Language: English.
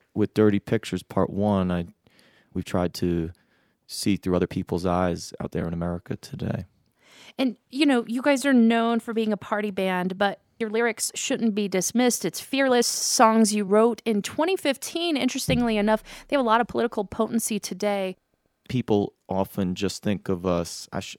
with dirty pictures part one i we've tried to see through other people's eyes out there in america today and you know you guys are known for being a party band but your lyrics shouldn't be dismissed it's fearless songs you wrote in 2015 interestingly enough they have a lot of political potency today people often just think of us I,